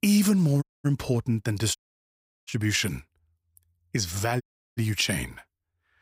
even more important than distribution is value chain